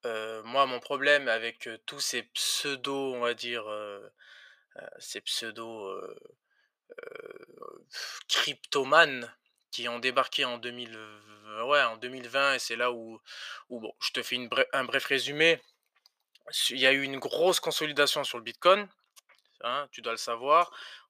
moi mon problème avec euh, tous ces pseudo on va dire euh, euh, ces pseudo euh, euh, cryptomanes qui ont débarqué en, 2000, ouais, en 2020 et c'est là où, où bon, je te fais une bref, un bref résumé, il y a eu une grosse consolidation sur le Bitcoin, hein, tu dois le savoir.